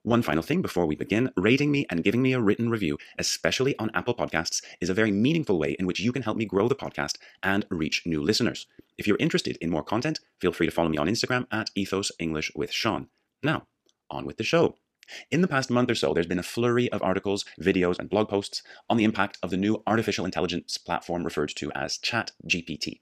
One final thing before we begin, rating me and giving me a written review, especially on Apple Podcasts, is a very meaningful way in which you can help me grow the podcast and reach new listeners. If you're interested in more content feel free to follow me on instagram at ethosenglishwithshawn now on with the show in the past month or so there's been a flurry of articles videos and blog posts on the impact of the new artificial intelligence platform referred to as chatgpt